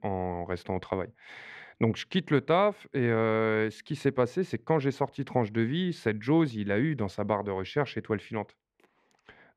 en restant au travail. Donc je quitte le taf. Et euh, ce qui s'est passé, c'est que quand j'ai sorti Tranche de Vie, cette Jose, il a eu dans sa barre de recherche étoile filante.